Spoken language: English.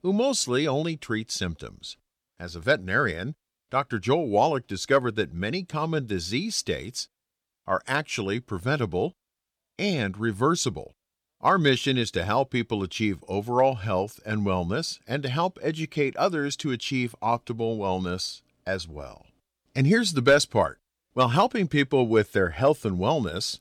who mostly only treat symptoms. As a veterinarian, Dr. Joel Wallach discovered that many common disease states. Are actually preventable and reversible. Our mission is to help people achieve overall health and wellness and to help educate others to achieve optimal wellness as well. And here's the best part while helping people with their health and wellness,